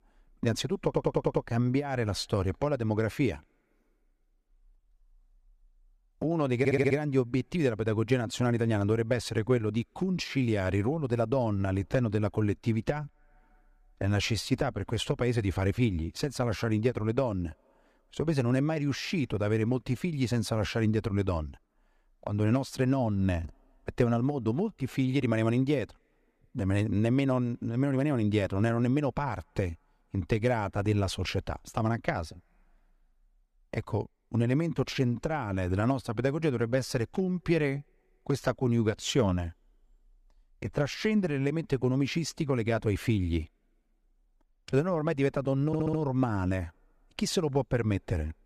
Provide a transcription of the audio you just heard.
Innanzitutto, cambiare la storia, poi la demografia. Uno dei grandi obiettivi della pedagogia nazionale italiana dovrebbe essere quello di conciliare il ruolo della donna all'interno della collettività e la necessità per questo paese di fare figli senza lasciare indietro le donne. Questo paese non è mai riuscito ad avere molti figli senza lasciare indietro le donne. Quando le nostre nonne mettevano al mondo molti figli rimanevano indietro, nemmeno, nemmeno rimanevano indietro, non erano nemmeno parte integrata della società, stavano a casa. Ecco, un elemento centrale della nostra pedagogia dovrebbe essere compiere questa coniugazione e trascendere l'elemento economicistico legato ai figli. Cioè, da noi ormai è diventato normale. Chi se lo può permettere?